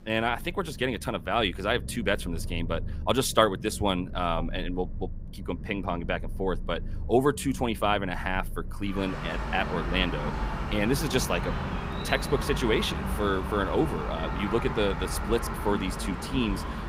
And I think we're just getting a ton of value because I have two bets from this game, but I'll just start with this one um, and we'll we'll keep going ping pong back and forth. But over 225 and a half for Cleveland at, at Orlando. And this is just like a textbook situation for, for an over. Uh, you look at the, the splits for these two teams,